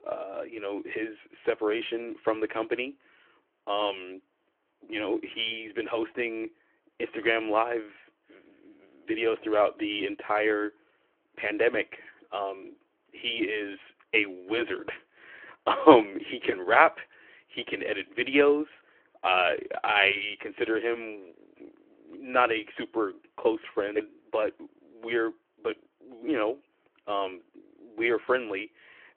you know his separation from the company um you know he's been hosting Instagram live videos throughout the entire pandemic um he is a wizard um he can rap he can edit videos uh i consider him not a super close friend but we're but you know um we are friendly